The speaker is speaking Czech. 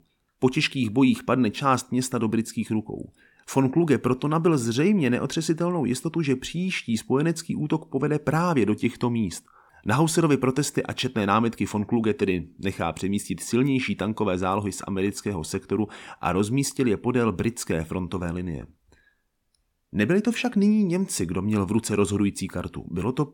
Po těžkých bojích padne část města do britských rukou. Von Kluge proto nabil zřejmě neotřesitelnou jistotu, že příští spojenecký útok povede právě do těchto míst. Na Husserovi protesty a četné námitky von Kluge tedy nechá přemístit silnější tankové zálohy z amerického sektoru a rozmístil je podél britské frontové linie. Nebyli to však nyní Němci, kdo měl v ruce rozhodující kartu, bylo to